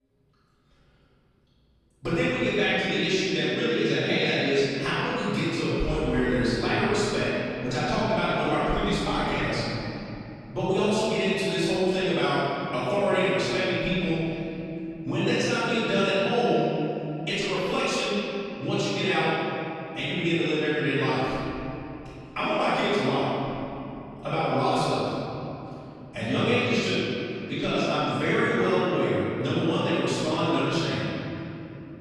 But then we get back to the issue that really is at hand: is how do we get to a point where there's lack of respect, which I talked about in one of my previous podcasts? But we also get into this whole thing about authority and respecting people. When that's not being done at home, it's a reflection. Once you get out. And you begin to live everyday life. I'm on my kids a lot about a lot of stuff at young ages, too, because I'm very well aware number one, they can respond and understand.